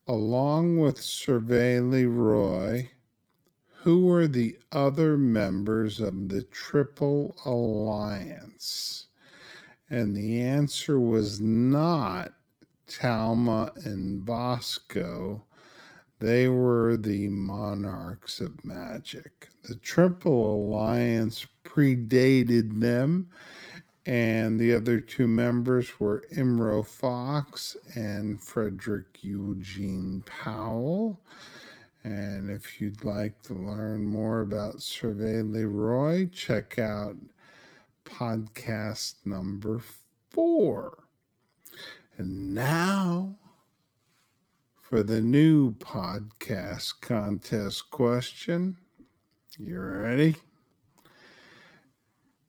along with Survey Leroy, who were the other members of the Triple Alliance? And the answer was not Talma and Bosco. They were the monarchs of magic. The Triple Alliance predated them, and the other two members were Imro Fox and Frederick Eugene Powell. And if you'd like to learn more about Survey Leroy, check out podcast number four. And now for the new podcast contest question. You ready?